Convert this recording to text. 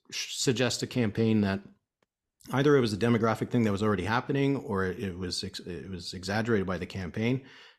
suggest a campaign that. Either it was a demographic thing that was already happening, or it was ex- it was exaggerated by the campaign.